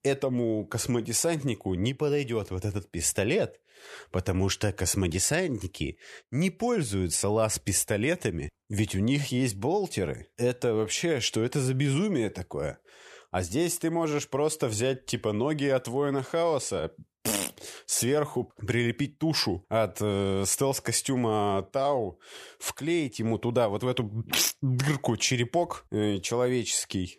этому космодесантнику не подойдет вот этот пистолет, потому что космодесантники не пользуются лаз-пистолетами, ведь у них есть болтеры. Это вообще, что это за безумие такое? А здесь ты можешь просто взять, типа, ноги от воина хаоса, Сверху прилепить тушу от э, стелс-костюма Тау, вклеить ему туда, вот в эту пф, дырку, черепок э, человеческий,